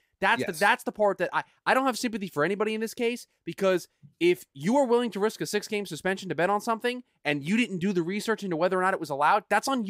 that's yes. the that's the part that i i don't have sympathy for anybody in this case because if you are willing to risk a six game suspension to bet on something and you didn't do the research into whether or not it was allowed that's on